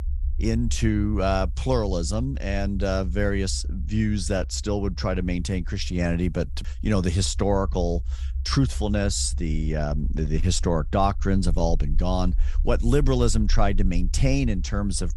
into uh, pluralism and uh, various views that still would try to maintain christianity but you know the historical truthfulness, the, um, the the historic doctrines have all been gone. What liberalism tried to maintain in terms of